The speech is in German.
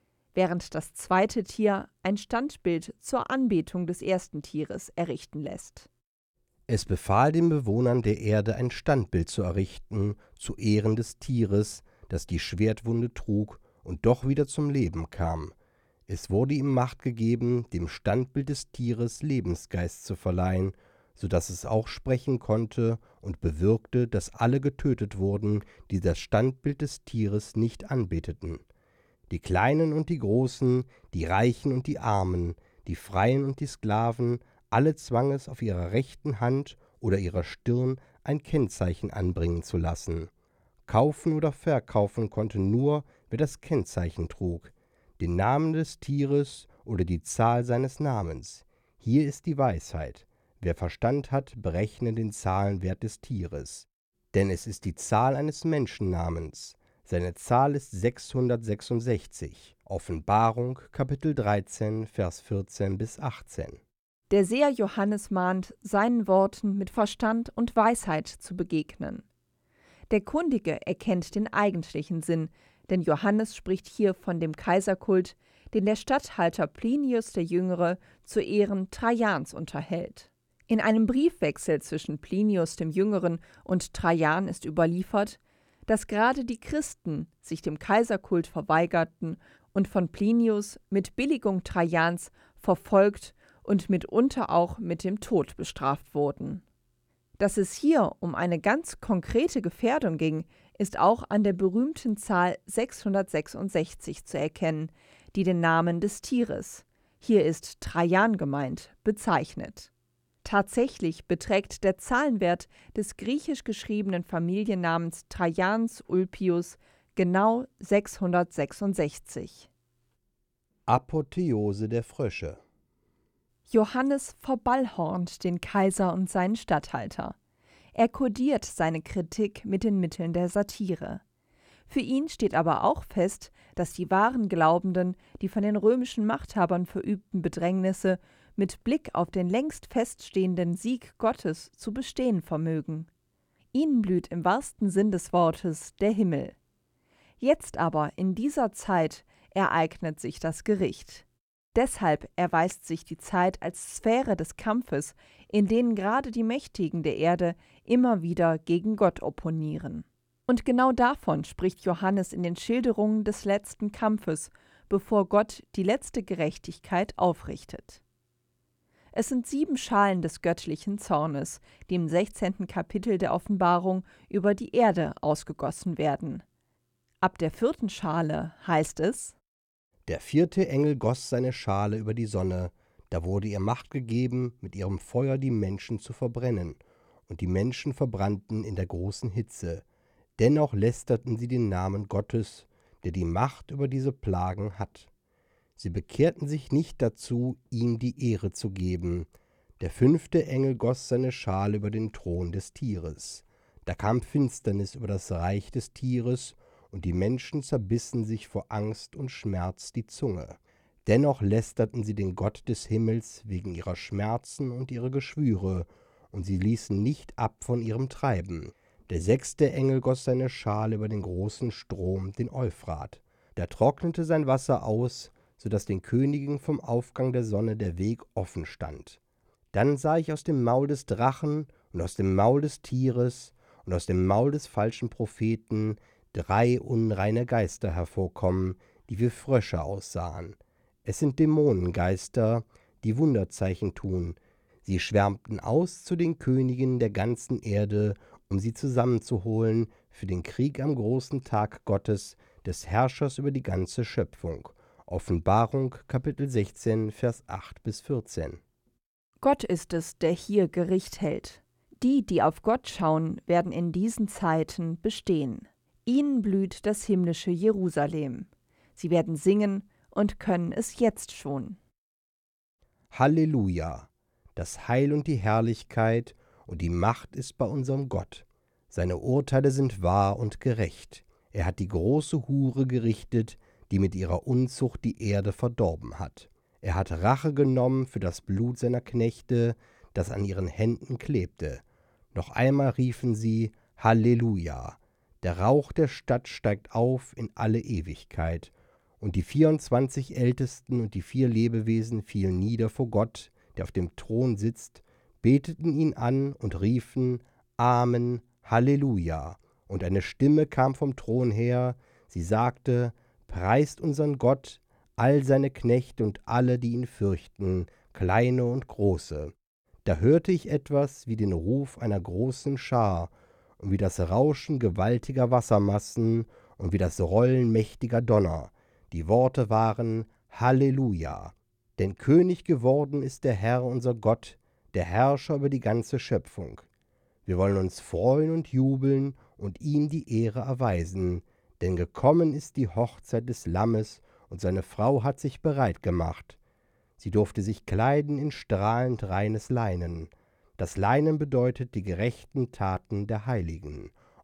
während das zweite Tier ein Standbild zur Anbetung des ersten Tieres errichten lässt. Es befahl den Bewohnern der Erde, ein Standbild zu errichten zu Ehren des Tieres, das die Schwertwunde trug und doch wieder zum Leben kam. Es wurde ihm Macht gegeben, dem Standbild des Tieres Lebensgeist zu verleihen, so daß es auch sprechen konnte und bewirkte, dass alle getötet wurden, die das Standbild des Tieres nicht anbeteten. Die Kleinen und die Großen, die Reichen und die Armen, die Freien und die Sklaven, alle zwang es auf ihrer rechten Hand oder ihrer Stirn ein Kennzeichen anbringen zu lassen. Kaufen oder verkaufen konnte nur, wer das Kennzeichen trug den Namen des Tieres oder die Zahl seines Namens. Hier ist die Weisheit. Wer Verstand hat, berechne den Zahlenwert des Tieres. Denn es ist die Zahl eines Menschennamens. Seine Zahl ist 666. Offenbarung, Kapitel 13, Vers 14 bis 18. Der Seher Johannes mahnt, seinen Worten mit Verstand und Weisheit zu begegnen. Der Kundige erkennt den eigentlichen Sinn, denn Johannes spricht hier von dem Kaiserkult, den der Statthalter Plinius der Jüngere zu Ehren Trajans unterhält. In einem Briefwechsel zwischen Plinius dem Jüngeren und Trajan ist überliefert, dass gerade die Christen sich dem Kaiserkult verweigerten und von Plinius mit Billigung Trajans verfolgt und mitunter auch mit dem Tod bestraft wurden. Dass es hier um eine ganz konkrete Gefährdung ging, ist auch an der berühmten Zahl 666 zu erkennen, die den Namen des Tieres hier ist Trajan gemeint, bezeichnet. Tatsächlich beträgt der Zahlenwert des griechisch geschriebenen Familiennamens Trajans Ulpius genau 666. Apotheose der Frösche Johannes verballhornt den Kaiser und seinen Statthalter. Er kodiert seine Kritik mit den Mitteln der Satire. Für ihn steht aber auch fest, dass die wahren Glaubenden, die von den römischen Machthabern verübten Bedrängnisse, mit Blick auf den längst feststehenden Sieg Gottes zu bestehen vermögen. Ihnen blüht im wahrsten Sinn des Wortes der Himmel. Jetzt aber, in dieser Zeit, ereignet sich das Gericht. Deshalb erweist sich die Zeit als Sphäre des Kampfes, in denen gerade die Mächtigen der Erde immer wieder gegen Gott opponieren. Und genau davon spricht Johannes in den Schilderungen des letzten Kampfes, bevor Gott die letzte Gerechtigkeit aufrichtet. Es sind sieben Schalen des göttlichen Zornes, die im 16. Kapitel der Offenbarung über die Erde ausgegossen werden. Ab der vierten Schale heißt es, der vierte Engel goss seine Schale über die Sonne, da wurde ihr Macht gegeben, mit ihrem Feuer die Menschen zu verbrennen, und die Menschen verbrannten in der großen Hitze, dennoch lästerten sie den Namen Gottes, der die Macht über diese Plagen hat. Sie bekehrten sich nicht dazu, ihm die Ehre zu geben. Der fünfte Engel goss seine Schale über den Thron des Tieres. Da kam Finsternis über das Reich des Tieres, und die Menschen zerbissen sich vor Angst und Schmerz die Zunge. Dennoch lästerten sie den Gott des Himmels wegen ihrer Schmerzen und ihrer Geschwüre, und sie ließen nicht ab von ihrem Treiben. Der sechste Engel goss seine Schale über den großen Strom, den Euphrat. Da trocknete sein Wasser aus, so dass den Königen vom Aufgang der Sonne der Weg offen stand. Dann sah ich aus dem Maul des Drachen und aus dem Maul des Tieres und aus dem Maul des falschen Propheten drei unreine Geister hervorkommen, die wie Frösche aussahen. Es sind Dämonengeister, die Wunderzeichen tun. Sie schwärmten aus zu den Königen der ganzen Erde, um sie zusammenzuholen für den Krieg am großen Tag Gottes, des Herrschers über die ganze Schöpfung. Offenbarung Kapitel 16 Vers 8 bis 14 Gott ist es, der hier Gericht hält. Die, die auf Gott schauen, werden in diesen Zeiten bestehen. Ihnen blüht das himmlische Jerusalem. Sie werden singen und können es jetzt schon. Halleluja! Das Heil und die Herrlichkeit und die Macht ist bei unserem Gott. Seine Urteile sind wahr und gerecht. Er hat die große Hure gerichtet. Die mit ihrer Unzucht die Erde verdorben hat. Er hat Rache genommen für das Blut seiner Knechte, das an ihren Händen klebte. Noch einmal riefen sie Halleluja! Der Rauch der Stadt steigt auf in alle Ewigkeit, und die vierundzwanzig Ältesten und die vier Lebewesen fielen nieder vor Gott, der auf dem Thron sitzt, beteten ihn an und riefen Amen, Halleluja. Und eine Stimme kam vom Thron her, sie sagte, preist unseren Gott, all seine Knechte und alle, die ihn fürchten, kleine und große. Da hörte ich etwas wie den Ruf einer großen Schar, und wie das Rauschen gewaltiger Wassermassen, und wie das Rollen mächtiger Donner, die Worte waren Halleluja. Denn König geworden ist der Herr unser Gott, der Herrscher über die ganze Schöpfung. Wir wollen uns freuen und jubeln und ihm die Ehre erweisen, denn gekommen ist die Hochzeit des Lammes, und seine Frau hat sich bereit gemacht. Sie durfte sich kleiden in strahlend reines Leinen. Das Leinen bedeutet die gerechten Taten der Heiligen.